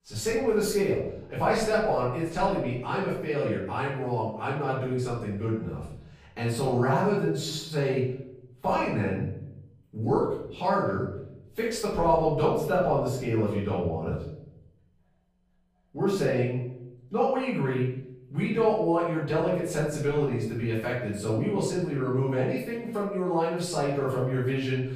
the same with a scale if i step on it it's telling me i'm a failure i'm wrong i'm not doing something good enough and so, rather than say, fine, then, work harder, fix the problem, don't step on the scale if you don't want it, we're saying, no, we agree. We don't want your delicate sensibilities to be affected. So, we will simply remove anything from your line of sight or from your vision